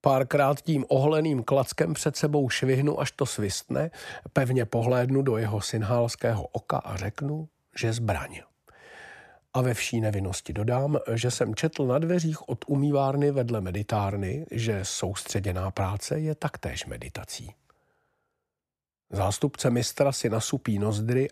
Párkrát tím ohleným klackem před sebou švihnu, až to svistne, pevně pohlédnu do jeho synhálského oka a řeknu, že zbraň. A ve vší nevinnosti dodám, že jsem četl na dveřích od umývárny vedle meditárny, že soustředěná práce je taktéž meditací. Zástupce mistra si nasupí nozdry